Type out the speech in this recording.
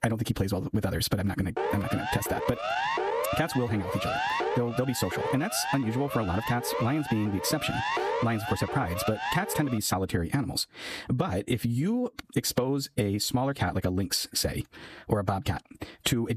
I don't think he plays well with others, but I'm not going to I'm not going to test that. But cats will hang out with each other. They'll they'll be social. And that's unusual for a lot of cats, lions being the exception. Lions of course have prides, but cats tend to be solitary animals. But if you expose a smaller cat like a lynx, say, or a bobcat, to a